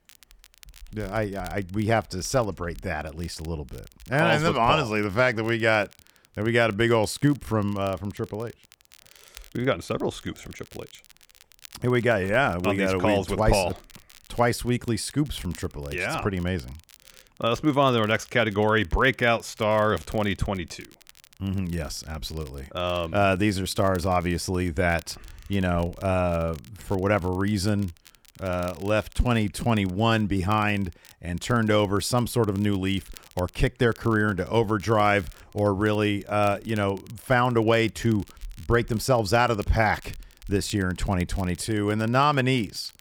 yeah, I, I, I we have to celebrate that at least a little bit. And remember, honestly, Paul. the fact that we got that we got a big old scoop from uh, from Triple H. We've gotten several scoops from Triple H. And we got yeah, on we these got calls with Paul. Twice weekly scoops from Triple H. Yeah. It's pretty amazing. Well, let's move on to our next category Breakout Star of 2022. Mm-hmm. Yes, absolutely. Um, uh, these are stars, obviously, that, you know, uh, for whatever reason uh, left 2021 behind and turned over some sort of new leaf or kicked their career into overdrive or really, uh, you know, found a way to break themselves out of the pack this year in 2022. And the nominees.